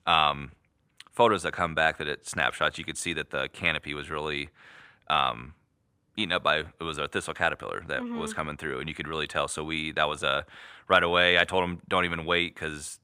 um, photos that come back that it snapshots, you could see that the canopy was really um, eaten up by, it was a thistle caterpillar that mm-hmm. was coming through and you could really tell. So we, that was a right away, I told them don't even wait because,